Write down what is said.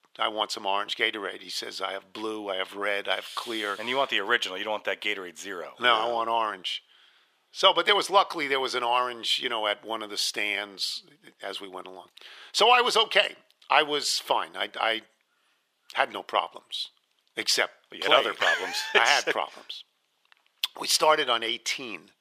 I want some orange Gatorade he says, I have blue, I have red, I have clear and you want the original you don't want that Gatorade zero. No I want orange So but there was luckily there was an orange you know at one of the stands as we went along. So I was okay. I was fine. I, I had no problems except. He had Played. other problems. I had problems. We started on 18.